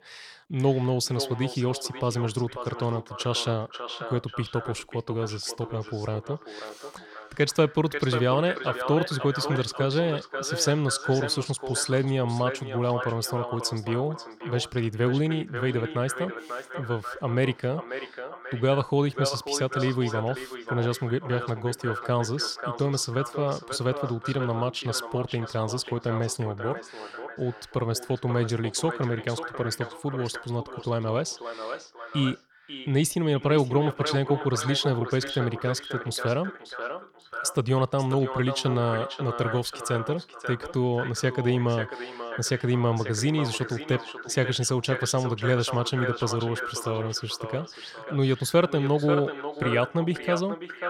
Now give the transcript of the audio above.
Много, много се насладих и още си пази между другото картонната чаша, която пих топъл шоколад тогава за стопляна по времето. Така че това е първото преживяване, а второто, за което искам да разкажа е съвсем наскоро, всъщност последния матч от голямо първенство, на който съм бил, беше преди две години, 2019 в Америка. Тогава ходихме с писателя Ива Иванов, понеже аз му бях на гости в Канзас и той ме съветва, посъветва да отидам на матч на Sporting Канзас, който е местния отбор от първенството Major League Soccer, американското първенство по футбол, още познато като MLS. И наистина ми направи огромно впечатление колко различна е европейската и американската атмосфера. Стадиона там много прилича на, на търговски център, тъй като насякъде има, насякъде има магазини, защото от теб сякаш не се очаква само да гледаш мача и да пазаруваш през това време също така. Но и атмосферата е много приятна, бих казал,